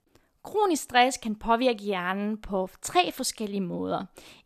Kronisk stress kan påvirke hjernen på tre forskellige måder.